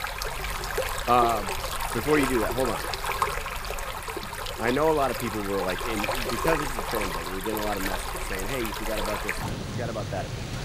Uh, before you do that, hold on. I know a lot of people were like, and because this is a fan vote, we were getting a lot of messages saying, "Hey, you forgot about this event. You forgot about that event."